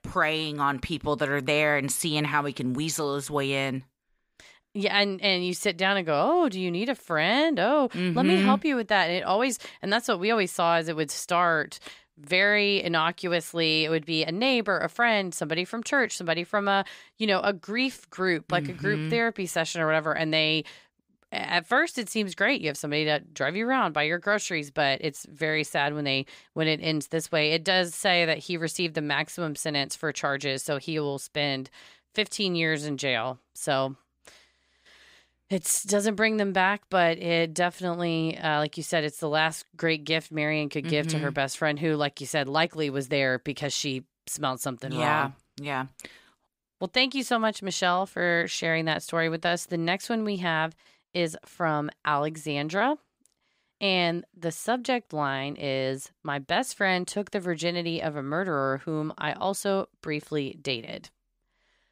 preying on people that are there and seeing how he can weasel his way in yeah and, and you sit down and go oh do you need a friend oh mm-hmm. let me help you with that it always and that's what we always saw as it would start Very innocuously, it would be a neighbor, a friend, somebody from church, somebody from a, you know, a grief group, like Mm -hmm. a group therapy session or whatever. And they, at first, it seems great. You have somebody to drive you around, buy your groceries, but it's very sad when they, when it ends this way. It does say that he received the maximum sentence for charges. So he will spend 15 years in jail. So. It doesn't bring them back, but it definitely, uh, like you said, it's the last great gift Marion could give mm-hmm. to her best friend who, like you said, likely was there because she smelled something. Yeah, wrong. yeah. Well, thank you so much, Michelle, for sharing that story with us. The next one we have is from Alexandra. And the subject line is my best friend took the virginity of a murderer whom I also briefly dated.